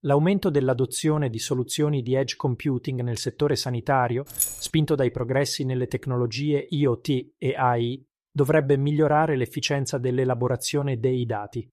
L'aumento dell'adozione di soluzioni di edge computing nel settore sanitario Spinto dai progressi nelle tecnologie IoT e AI, dovrebbe migliorare l'efficienza dell'elaborazione dei dati,